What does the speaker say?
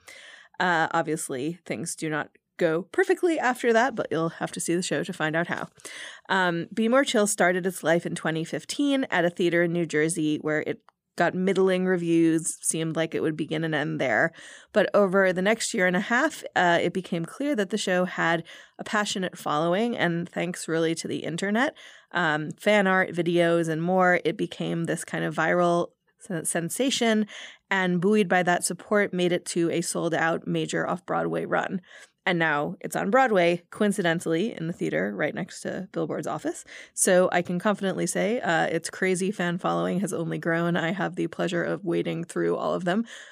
Uh, obviously, things do not go perfectly after that, but you'll have to see the show to find out how. Um, be More Chill started its life in 2015 at a theater in New Jersey where it got middling reviews, seemed like it would begin and end there. But over the next year and a half, uh, it became clear that the show had a passionate following, and thanks really to the internet. Um, fan art, videos, and more, it became this kind of viral sen- sensation. And buoyed by that support, made it to a sold out major off Broadway run. And now it's on Broadway, coincidentally, in the theater right next to Billboard's office. So I can confidently say uh, its crazy fan following has only grown. I have the pleasure of wading through all of them